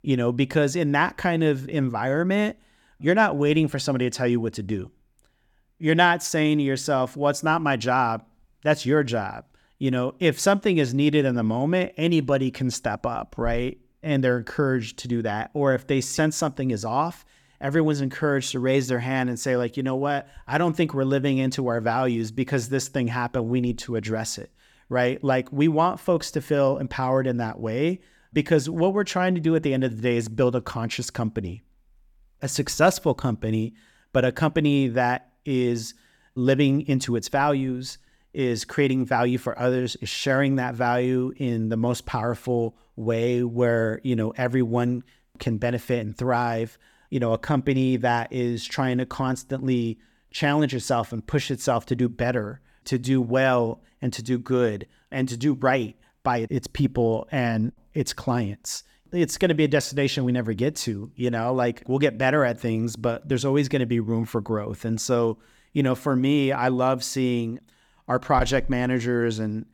you know because in that kind of environment you're not waiting for somebody to tell you what to do you're not saying to yourself well it's not my job that's your job You know, if something is needed in the moment, anybody can step up, right? And they're encouraged to do that. Or if they sense something is off, everyone's encouraged to raise their hand and say, like, you know what? I don't think we're living into our values because this thing happened. We need to address it, right? Like, we want folks to feel empowered in that way because what we're trying to do at the end of the day is build a conscious company, a successful company, but a company that is living into its values is creating value for others is sharing that value in the most powerful way where you know everyone can benefit and thrive you know a company that is trying to constantly challenge itself and push itself to do better to do well and to do good and to do right by its people and its clients it's going to be a destination we never get to you know like we'll get better at things but there's always going to be room for growth and so you know for me I love seeing our project managers and